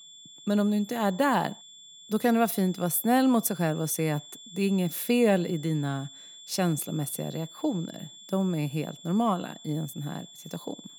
Men om du inte är där, då kan det vara fint att vara snäll mot sig själv och se att det är inget fel i dina känslomässiga reaktioner. De är helt normala i en sån här situation.